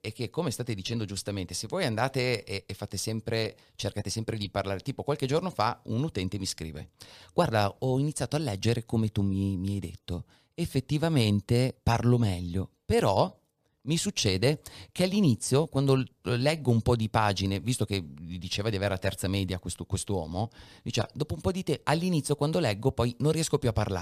è che, come state dicendo giustamente, se voi andate e fate sempre, cercate sempre di parlare, tipo qualche giorno fa un utente mi scrive, guarda, ho iniziato a leggere come tu mi, mi hai detto, effettivamente parlo meglio, però mi succede che all'inizio, quando leggo un po' di pagine, visto che diceva di avere la terza media questo uomo, dopo un po' di te, all'inizio quando leggo poi non riesco più a